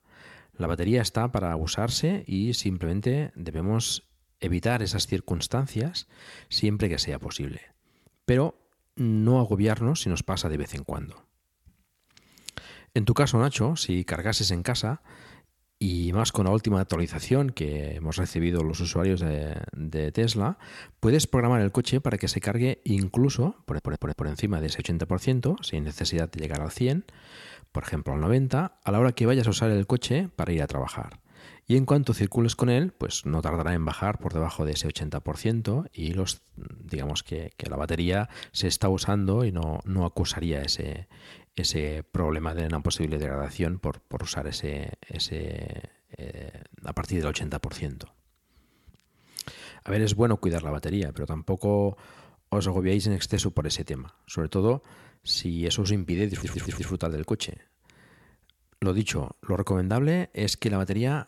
La batería está para abusarse y simplemente debemos evitar esas circunstancias siempre que sea posible. Pero no agobiarnos si nos pasa de vez en cuando. En tu caso, Nacho, si cargases en casa... Y más con la última actualización que hemos recibido los usuarios de, de Tesla, puedes programar el coche para que se cargue incluso por encima de ese 80%, sin necesidad de llegar al 100, por ejemplo, al 90, a la hora que vayas a usar el coche para ir a trabajar. Y en cuanto circules con él, pues no tardará en bajar por debajo de ese 80% y los digamos que, que la batería se está usando y no, no acusaría ese, ese problema de una posible degradación por, por usar ese... ese a partir del 80%. A ver, es bueno cuidar la batería, pero tampoco os agobiáis en exceso por ese tema, sobre todo si eso os impide disfrutar del coche. Lo dicho, lo recomendable es que la batería